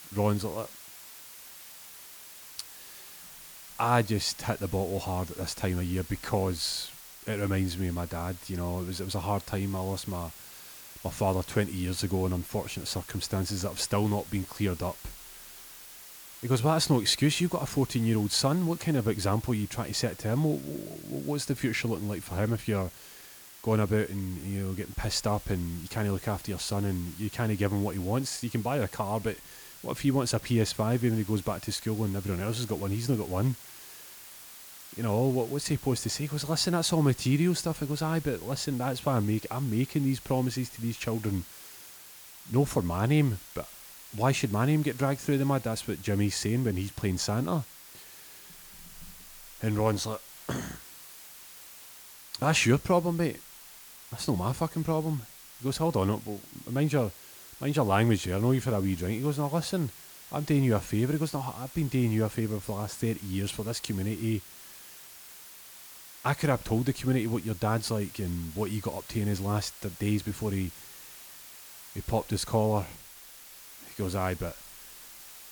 Ron's like, I just hit the bottle hard at this time of year because. It reminds me of my dad. You know, it was, it was a hard time. I lost my my father twenty years ago in unfortunate circumstances that have still not been cleared up. He goes, well, that's no excuse. You've got a fourteen year old son. What kind of example are you trying to set to him? What's the future looking like for him if you're going about and you know getting pissed up and you kind of look after your son and you kind of give him what he wants? You can buy a car, but what if he wants a PS Five? Even he goes back to school and everyone else has got one, he's not got one. You know, what, what's he supposed to say? He goes, listen, that's all material stuff. He goes, Aye, but listen, that's why I am making these promises to these children. No for my name. But why should my name get dragged through the mud? That's what Jimmy's saying when he's playing Santa. And Ron's like That's your problem, mate. That's not my fucking problem. He goes, Hold on up, no, mind your mind your language here. I know you for a wee drink. He goes, No, listen, I'm doing you a favour. He goes, No, I've been doing you a favour for the last thirty years for this community. I could have told the community what your dad's like and what he got up to in his last days before he he popped his collar. He goes, "Aye, but